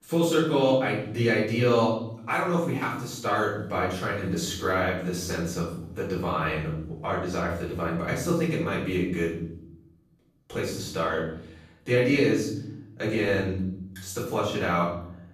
Full circle, I, the ideal. I don't know if we have to start by trying to describe the sense of the divine, our desire for the divine, but I still think it might be a good place to start. The idea is, again, just to flush it out,